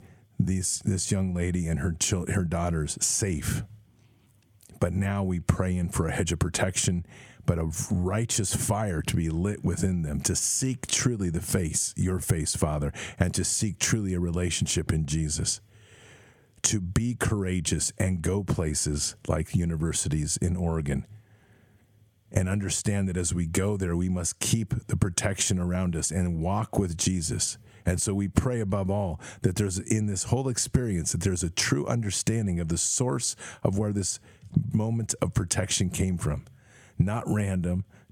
these this young lady and her her daughters safe but now we pray in for a hedge of protection but a righteous fire to be lit within them to seek truly the face your face father and to seek truly a relationship in jesus to be courageous and go places like universities in oregon and understand that as we go there we must keep the protection around us and walk with jesus and so we pray above all that there's in this whole experience that there's a true understanding of the source of where this moment of protection came from not random